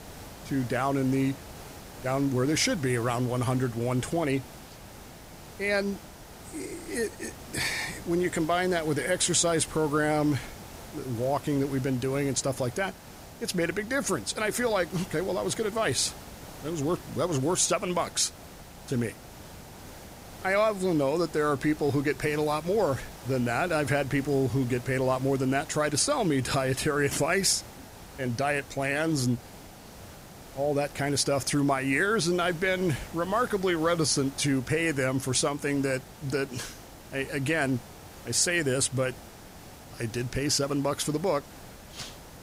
to down in the down where they should be around 100, 120, and it, it, when you combine that with the exercise program, the walking that we've been doing and stuff like that, it's made a big difference. And I feel like, okay, well, that was good advice. That was worth that was worth seven bucks to me. I also know that there are people who get paid a lot more than that. I've had people who get paid a lot more than that try to sell me dietary advice and diet plans and, all that kind of stuff through my years and I've been remarkably reticent to pay them for something that that I, again, I say this, but I did pay seven bucks for the book.